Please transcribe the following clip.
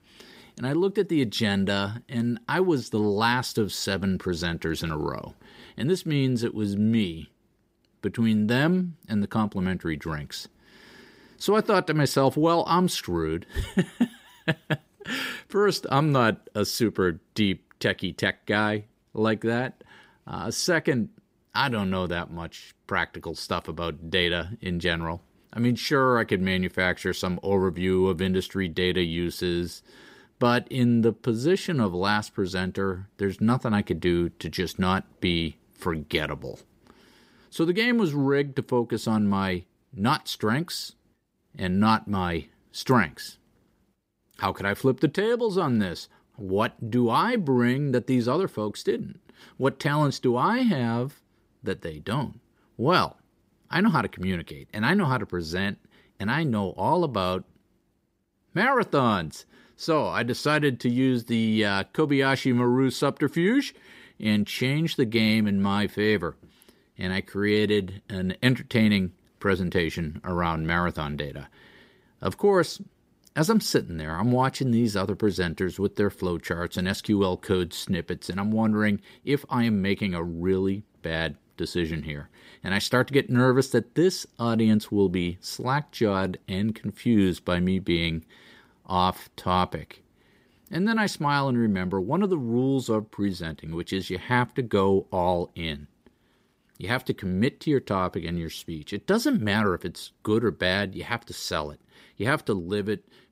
And I looked at the agenda, and I was the last of seven presenters in a row. And this means it was me between them and the complimentary drinks. So I thought to myself, well, I'm screwed. first, i'm not a super deep techy tech guy like that. Uh, second, i don't know that much practical stuff about data in general. i mean, sure, i could manufacture some overview of industry data uses, but in the position of last presenter, there's nothing i could do to just not be forgettable. so the game was rigged to focus on my not strengths and not my strengths. How could I flip the tables on this? What do I bring that these other folks didn't? What talents do I have that they don't? Well, I know how to communicate and I know how to present and I know all about marathons. So I decided to use the uh, Kobayashi Maru subterfuge and change the game in my favor. And I created an entertaining presentation around marathon data. Of course, as I'm sitting there, I'm watching these other presenters with their flowcharts and SQL code snippets, and I'm wondering if I am making a really bad decision here. And I start to get nervous that this audience will be slack jawed and confused by me being off topic. And then I smile and remember one of the rules of presenting, which is you have to go all in. You have to commit to your topic and your speech. It doesn't matter if it's good or bad. You have to sell it. You have to live it